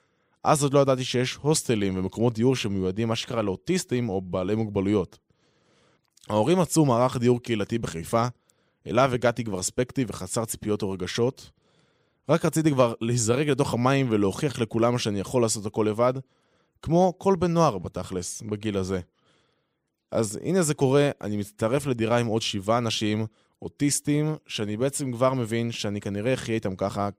אז עוד לא ידעתי שיש הוסטלים ומקומות דיור שמיועדים מה שקרה לאוטיסטים או בעלי מוגבלויות. ההורים מצאו מערך דיור קהילתי בחיפה, אליו הגעתי כבר ספקטי וחסר ציפיות ורגשות. רק רציתי כבר להיזרק לתוך המים ולהוכיח לכולם שאני יכול לעשות הכל לבד, כמו כל בן נוער בתכלס, בגיל הזה. אז הנה זה קורה, אני מצטרף לדירה עם עוד שבעה אנשים, אוטיסטים, שאני בעצם כבר מבין שאני כנראה אחיה איתם ככה